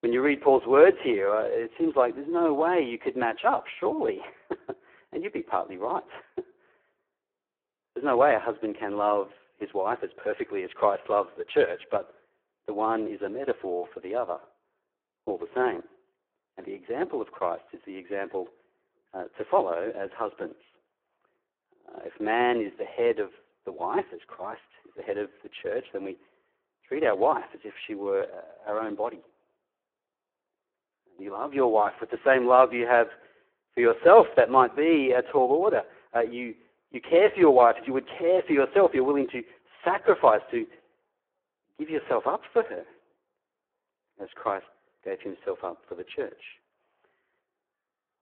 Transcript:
When you read Paul's words here, it seems like there's no way you could match up, surely. And you'd be partly right. There 's no way a husband can love his wife as perfectly as Christ loves the church, but the one is a metaphor for the other, all the same and the example of Christ is the example uh, to follow as husbands. Uh, if man is the head of the wife, as Christ is the head of the church, then we treat our wife as if she were uh, our own body. You love your wife with the same love you have for yourself that might be a tall order uh, you. You care for your wife as you would care for yourself. You're willing to sacrifice, to give yourself up for her, as Christ gave himself up for the church.